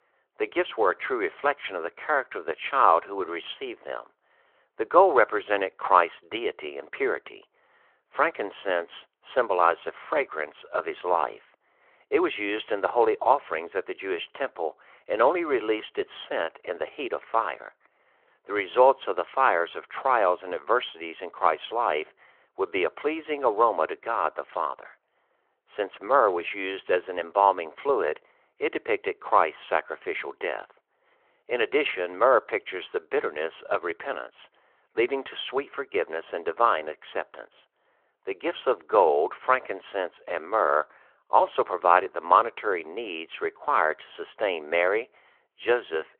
The gifts were a true reflection of the character of the child who would receive them. The gold represented Christ's deity and purity. Frankincense symbolized the fragrance of his life. It was used in the holy offerings at the Jewish temple and only released its scent in the heat of fire. The results of the fires of trials and adversities in Christ's life would be a pleasing aroma to God the Father since myrrh was used as an embalming fluid it depicted Christ's sacrificial death in addition myrrh pictures the bitterness of repentance leading to sweet forgiveness and divine acceptance the gifts of gold frankincense and myrrh also provided the monetary needs required to sustain Mary Joseph